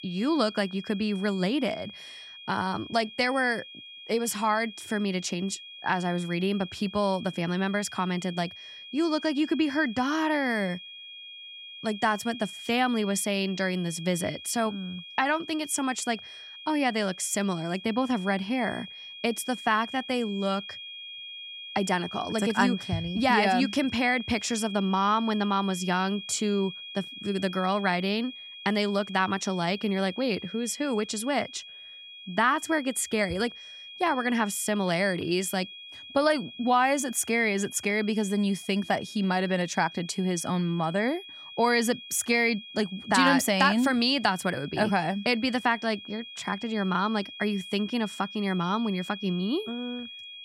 you look like you could be related. Um, like, there were, it was hard for me to change as I was reading, but people, the family members commented like, you look like you could be her daughter. Like that's what the family was saying during this visit. So mm. I don't think it's so much like, oh yeah, they look similar. Like they both have red hair. It's the fact that they look identical. Like, like if uncanny. you yeah, yeah, if you compared pictures of the mom when the mom was young to the the girl writing, and they look that much alike, and you're like, wait, who's who? Which is which? That's where it gets scary. Like yeah, we're gonna have similarities. Like. But like, why is it scary? Is it scary because then you think that he might have been attracted to his own mother? Or is it scary like that, Do you know what I'm saying? that for me? That's what it would be. Okay. It'd be the fact, like, you're attracted to your mom. Like, are you thinking of fucking your mom when you're fucking me? Mm,